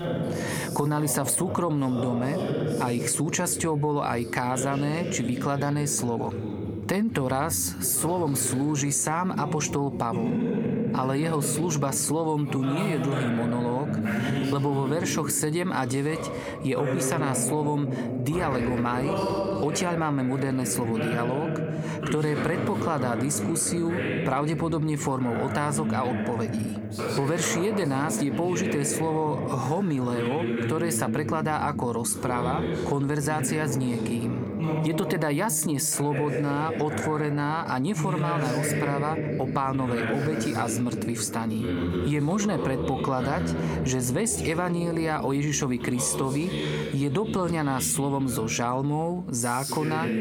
Konali sa v súkromnom dome a ich súčasťou bolo aj kázané či vykladané slovo. Tento raz slovom slúži sám apoštol Pavol ale jeho služba slovom tu nie je dlhý monológ, lebo vo veršoch 7 a 9 je opísaná slovom dialegomaj, odtiaľ máme moderné slovo dialog, ktoré predpokladá diskusiu pravdepodobne formou otázok a odpovedí. Vo verši 11 je použité slovo homileo, ktoré sa prekladá ako rozprava, konverzácia s niekým. Je to teda jasne slobodná, otvorená a neformálna rozpráva o pánovej obeti a zmrtvy v staní. Je možné predpokladať, že zväzť Evanielia o Ježišovi Kristovi je doplňaná slovom zo so žalmov, zákona